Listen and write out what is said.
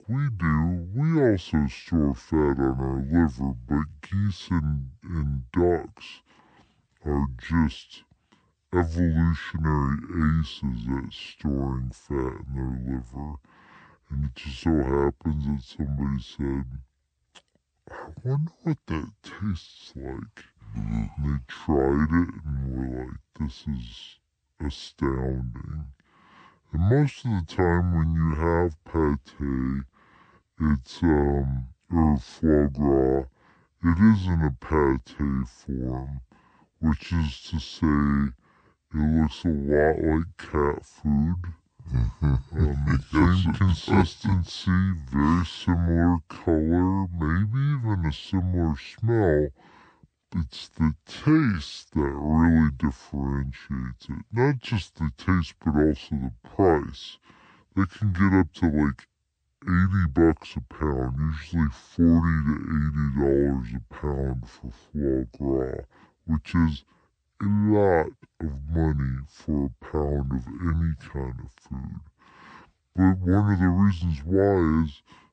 we do. We also store fat on our liver, but geese and, and ducks are just evolutionary aces at storing fat in their liver. And it just so happens that somebody said, I wonder what that tastes like. and they tried it and were like, this is astounding. And most of the time when you have pate, it's um or foie gras, it isn't a pate form. Which is to say, it looks a lot like cat food. Um, yes, same consistency, very similar color, maybe even a similar smell. It's the taste that really differentiates it. Not just the taste, but also the price. They can get up to like eighty bucks a pound. Usually forty to eighty dollars a pound for foie gras, which is a lot of money for a pound of any kind of food. But one of the reasons why is